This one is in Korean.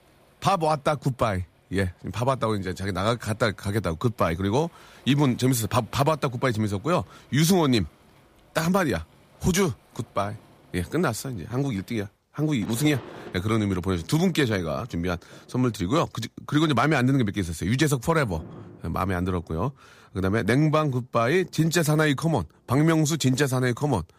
밥 왔다 굿바이, 예, 밥 왔다고 이제 자기 나가 갔다 가겠다고 굿바이. 그리고 이분 재밌었어, 밥, 밥 왔다 굿바이 재밌었고요. 유승호님, 딱한 마디야, 호주 굿바이, 예, 끝났어, 이제 한국 1등이야 한국이 우승이야 그런 의미로 보내신두 분께 저희가 준비한 선물 드리고요. 그리고 이제 마음에 안 드는 게몇개 있었어요. 유재석 퍼레버 마음에 안 들었고요. 그 다음에 냉방 굿바이 진짜 사나이 커먼, 박명수 진짜 사나이 커먼.